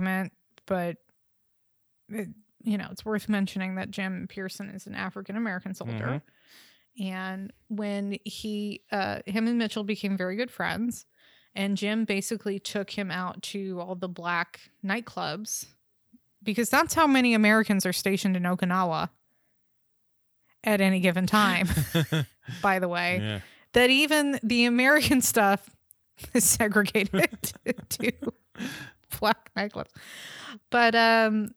but it, you know it's worth mentioning that Jim Pearson is an African American soldier, mm-hmm. and when he, uh, him and Mitchell became very good friends, and Jim basically took him out to all the black nightclubs, because that's how many Americans are stationed in Okinawa at any given time, by the way. Yeah. That even the American stuff is segregated to black nightclubs. But um,